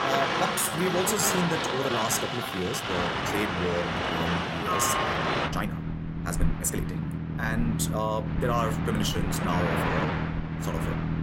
but we have also seen that over the last couple of years the trade war between us and china has been escalating and uh, there are premonitions now of a sort of a